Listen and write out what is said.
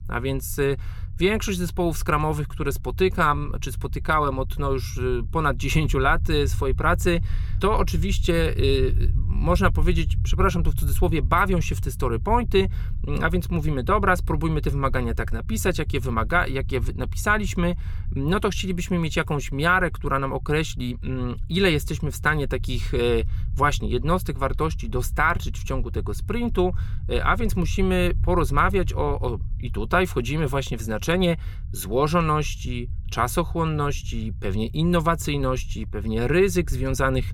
A więc. Y- Większość zespołów skramowych, które spotykam, czy spotykałem od no już ponad 10 lat swojej pracy, to oczywiście yy, można powiedzieć, przepraszam, to w cudzysłowie bawią się w te story pointy. A więc mówimy, dobra, spróbujmy te wymagania tak napisać, jakie jak napisaliśmy. No to chcielibyśmy mieć jakąś miarę, która nam określi, yy, ile jesteśmy w stanie takich yy, właśnie jednostek wartości dostarczyć w ciągu tego sprintu. Yy, a więc musimy porozmawiać o, o. i tutaj wchodzimy właśnie w znaczenie, złożoności, czasochłonności, pewnie innowacyjności, pewnie ryzyk związanych